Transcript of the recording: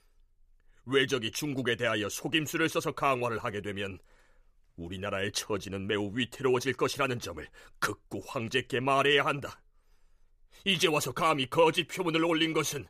외적이 중국에 대하여 속임수를 써서 강화를 하게 되면 우리나라의 처지는 매우 위태로워질 것이라는 점을 극구 황제께 말해야 한다. 이제와서 감히 거짓 표문을 올린 것은